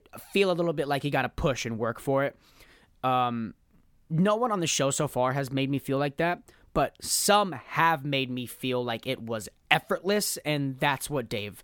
feel a little bit like you got to push and work for it. Um, no one on the show so far has made me feel like that. But some have made me feel like it was effortless. And that's what Dave